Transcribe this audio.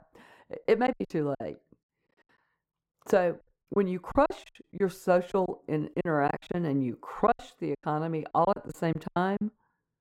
it may be too late so when you crush your social interaction and you crush the economy all at the same time